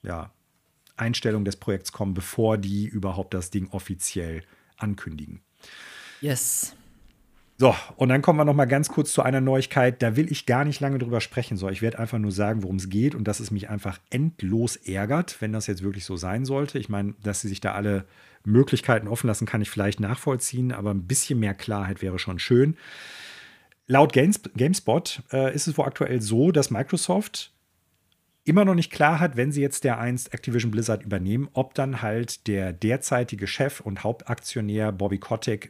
ja, Einstellung des Projekts kommen, bevor die überhaupt das Ding offiziell ankündigen. Yes. So und dann kommen wir noch mal ganz kurz zu einer Neuigkeit. Da will ich gar nicht lange drüber sprechen. So, ich werde einfach nur sagen, worum es geht und dass es mich einfach endlos ärgert, wenn das jetzt wirklich so sein sollte. Ich meine, dass sie sich da alle Möglichkeiten offen lassen, kann ich vielleicht nachvollziehen, aber ein bisschen mehr Klarheit wäre schon schön. Laut Games- Gamespot äh, ist es wohl aktuell so, dass Microsoft Immer noch nicht klar hat, wenn sie jetzt der einst Activision Blizzard übernehmen, ob dann halt der derzeitige Chef und Hauptaktionär Bobby Kotick